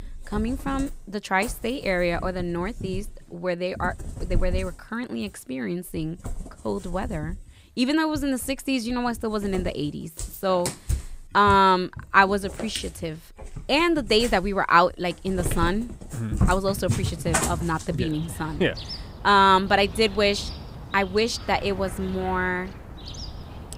coming from the tri state area or the northeast where they are they where they were currently experiencing Cold weather, even though it was in the 60s, you know, I still wasn't in the 80s, so yeah. um, I was appreciative. And the days that we were out like in the sun, mm-hmm. I was also appreciative of not the beaming yeah. sun, yeah. Um, but I did wish I wish that it was more